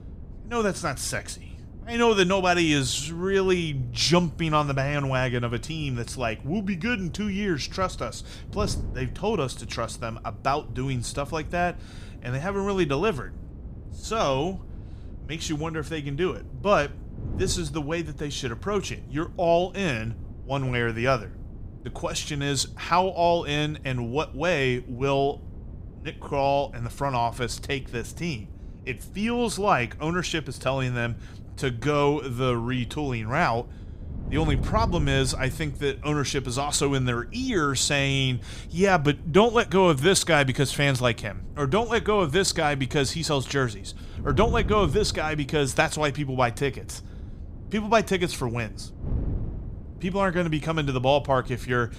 I know that's not sexy. I know that nobody is really jumping on the bandwagon of a team that's like, we'll be good in two years, trust us. Plus, they've told us to trust them about doing stuff like that, and they haven't really delivered. So, makes you wonder if they can do it. But this is the way that they should approach it. You're all in one way or the other. The question is, how all in and what way will Nick Crawl and the front office take this team? It feels like ownership is telling them to go the retooling route. The only problem is I think that ownership is also in their ear saying, "Yeah, but don't let go of this guy because fans like him." Or "Don't let go of this guy because he sells jerseys." Or "Don't let go of this guy because that's why people buy tickets." People buy tickets for wins. People aren't going to be coming to the ballpark if you're,